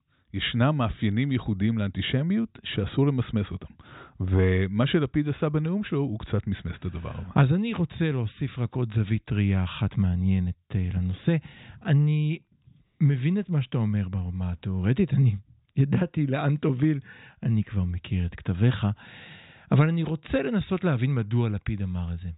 ישנם מאפיינים ייחודיים לאנטישמיות שאסור למסמס אותם. ומה שלפיד עשה בנאום שלו, הוא קצת מסמס את הדבר הזה. אז אני רוצה להוסיף רק עוד זווית ראייה אחת מעניינת לנושא. אני מבין את מה שאתה אומר ברמה התיאורטית, אני ידעתי לאן תוביל, אני כבר מכיר את כתביך. אבל אני רוצה לנסות להבין מדוע לפיד אמר את זה.